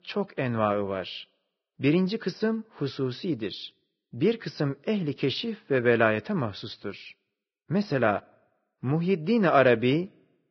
çok envaı var. Birinci kısım hususidir. Bir kısım ehli keşif ve velayete mahsustur. Mesela, muhyiddin Arabi,